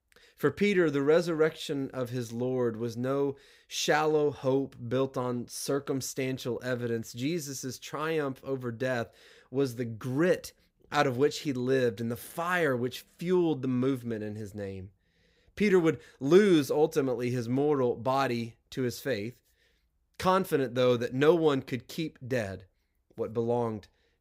For Peter, the resurrection of his Lord was no shallow hope built on circumstantial evidence. Jesus' triumph over death was the grit out of which he lived and the fire which fueled the movement in his name. Peter would lose ultimately his mortal body to his faith, confident though that no one could keep dead what belonged